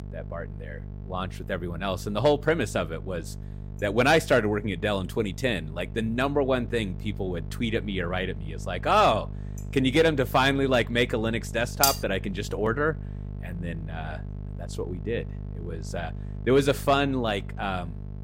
that barton there launched with everyone else and the whole premise of it was that when i started working at dell in 2010 like the number one thing people would tweet at me or write at me is like oh can you get them to finally like make a linux desktop that i can just order and then uh, that's what we did it was uh, there was a fun like um,